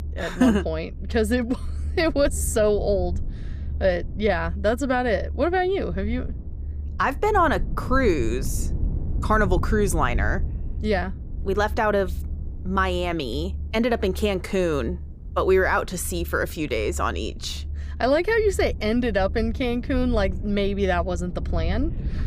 at one point because it it was so old, but yeah, that's about it. What about you? Have you? I've been on a cruise, Carnival cruise liner. Yeah, we left out of Miami, ended up in Cancun, but we were out to sea for a few days on each. I like how you say ended up in Cancun. Like maybe that wasn't the plan.